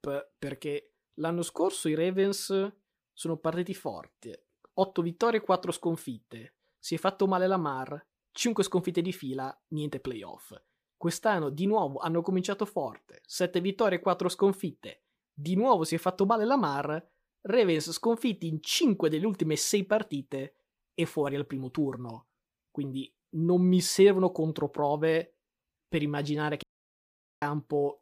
perché l'anno scorso i Ravens sono partiti forti: 8 vittorie e 4 sconfitte, si è fatto male la MAR, 5 sconfitte di fila, niente playoff. Quest'anno di nuovo hanno cominciato forte, 7 vittorie e 4 sconfitte, di nuovo si è fatto male la MAR, Ravens sconfitti in 5 delle ultime 6 partite e fuori al primo turno. Quindi non mi servono controprove per immaginare che campo...